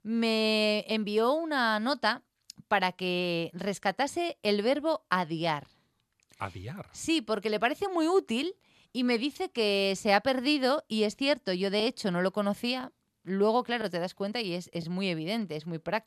me envió una nota para que rescatase el verbo adiar. Adiar. Sí, porque le parece muy útil. Y me dice que se ha perdido, y es cierto, yo de hecho no lo conocía. Luego, claro, te das cuenta y es, es muy evidente, es muy